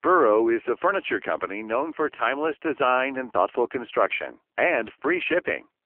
Burrow is a furniture company known for timeless design and thoughtful construction and free shipping,